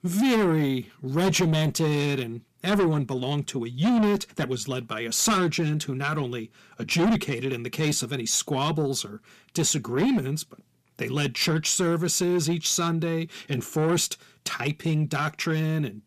very regimented, and everyone belonged to a unit that was led by a sergeant who not only adjudicated in the case of any squabbles or disagreements, but they led church services each Sunday, enforced typing doctrine and